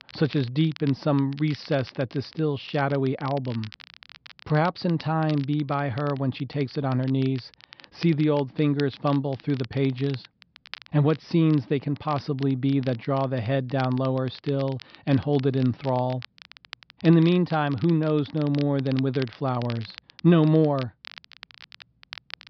such as deep in some recess that distills shadowy album. Perhaps in time be by her when she takes it on her knees. See the old fingers fumble through the pages, and what scenes they can possibly be that draw the head down lower still and hold it in thrall. In the meantime, who knows no more than withered flowers? No more.